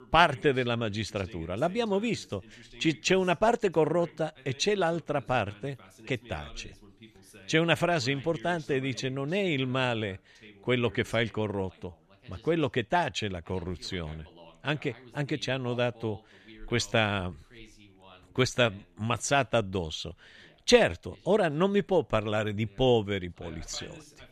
parte della magistratura. L'abbiamo visto, C- c'è una parte corrotta e c'è l'altra parte che tace. C'è una frase importante che dice non è il male quello che fa il corrotto, ma quello che tace la corruzione. Anche, anche ci hanno dato questa, questa mazzata addosso. Certo, ora non mi può parlare di poveri poliziotti.